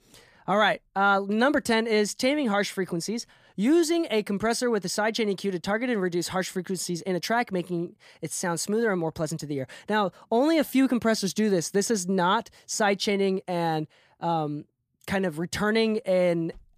All right. Uh, number ten is taming harsh frequencies using a compressor with a sidechain EQ to target and reduce harsh frequencies in a track, making it sound smoother and more pleasant to the ear. Now, only a few compressors do this. This is not side chaining and um, kind of returning and. In-